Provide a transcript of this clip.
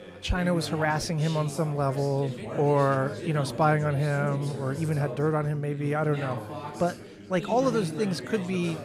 china was harassing him on some level or you know spying on him or even had dirt on him maybe i don't know but like all of those things could be